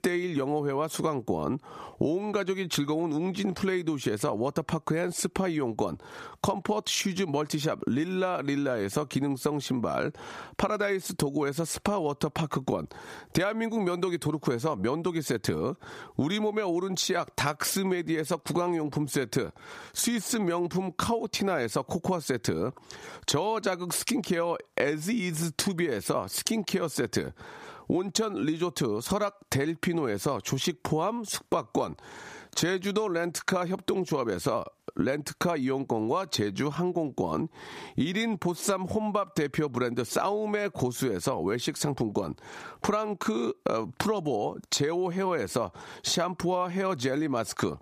(1대1) 영어회화 수강권 온 가족이 즐거운 웅진 플레이 도시에서 워터파크현 스파 이용권 컴포트 슈즈 멀티샵 릴라릴라에서 기능성 신발, 파라다이스 도구에서 스파 워터파크권, 대한민국 면도기 도르쿠에서 면도기 세트, 우리 몸의 오른 치약 닥스메디에서 구강용품 세트, 스위스 명품 카오티나에서 코코아 세트, 저자극 스킨케어 에즈 이즈 투비에서 스킨케어 세트, 온천 리조트 설악 델피노에서 조식 포함 숙박권, 제주도 렌트카 협동조합에서 렌트카 이용권과 제주 항공권 1인 보쌈 혼밥 대표 브랜드 싸움의 고수에서 외식 상품권 프랑크 어, 프로보 제오 헤어에서 샴푸와 헤어 젤리 마스크